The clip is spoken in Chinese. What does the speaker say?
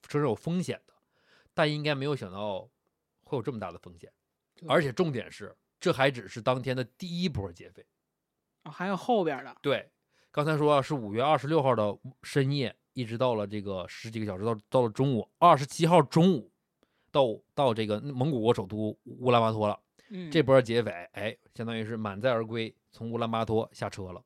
上有风险的，但应该没有想到会有这么大的风险，而且重点是。这还只是当天的第一波劫匪，哦、还有后边的。对，刚才说、啊、是五月二十六号的深夜，一直到了这个十几个小时，到到了中午二十七号中午，到到这个蒙古国首都乌兰巴托了。嗯，这波劫匪，哎，相当于是满载而归，从乌兰巴托下车